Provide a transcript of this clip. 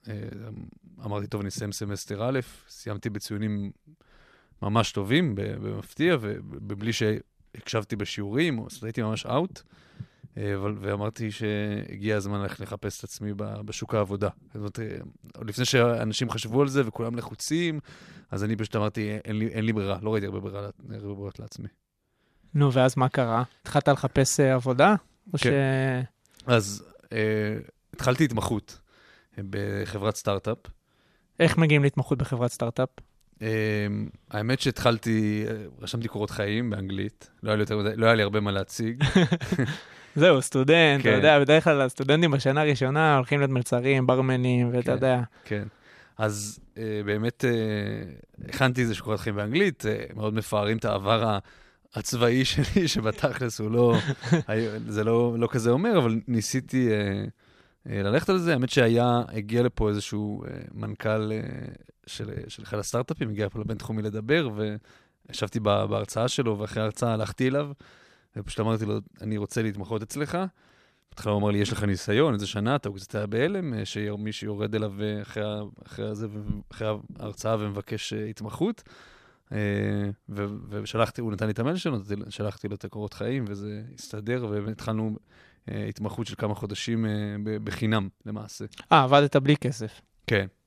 אמרתי, טוב, נסיים סמסטר א', סיימתי בציונים ממש טובים, במפתיע, ובלי שהקשבתי בשיעורים, הייתי או... ממש אאוט. ואמרתי שהגיע הזמן איך לחפש את עצמי בשוק העבודה. זאת אומרת, לפני שאנשים חשבו על זה וכולם לחוצים, אז אני פשוט אמרתי, אין לי, אין לי ברירה, לא ראיתי הרבה ברירות לעצמי. נו, ואז מה קרה? התחלת לחפש עבודה? כן. ש... אז אה, התחלתי התמחות בחברת סטארט-אפ. איך מגיעים להתמחות בחברת סטארט-אפ? אה, האמת שהתחלתי, רשמתי קורות חיים באנגלית, לא היה לי, יותר, לא היה לי הרבה מה להציג. זהו, סטודנט, כן. אתה יודע, בדרך כלל הסטודנטים בשנה הראשונה הולכים לדמלצרים, ברמנים, ואתה ואת כן, יודע. כן. אז אה, באמת אה, הכנתי איזה שקורת חיים באנגלית, אה, מאוד מפארים את העבר הצבאי שלי, שבתכלס <שבטח לסולו. laughs> הוא לא, זה לא כזה אומר, אבל ניסיתי אה, אה, ללכת על זה. האמת שהיה, הגיע לפה איזשהו אה, מנכ"ל אה, של, אה, של אחד הסטארט-אפים, הגיע לפה לבן תחומי לדבר, וישבתי בה, בהרצאה שלו, ואחרי ההרצאה הלכתי אליו. ופשוט אמרתי לו, אני רוצה להתמחות אצלך. הוא הוא אמר לי, יש לך ניסיון, איזה שנה אתה, הוא קצת היה בהלם, שמישהו יורד אליו אחרי זה, אחרי זה, אחרי ההרצאה ומבקש התמחות. ושלחתי, הוא נתן לי את המנשיון, אז שלחתי לו את הקורות חיים, וזה הסתדר, והתחלנו התמחות של כמה חודשים בחינם, למעשה. אה, עבדת בלי כסף. כן,